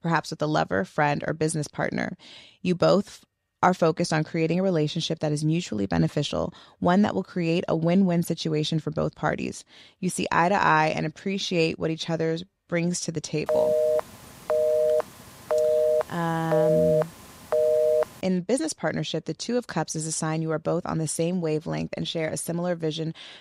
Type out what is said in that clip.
with a lover, friend, or business partner. You both are focused on creating a relationship that is mutually beneficial, one that will create a win win situation for both parties. You see eye to eye and appreciate what each other brings to the table. Um. In business partnership, the two of cups is a sign you are both on the same wavelength and share a similar vision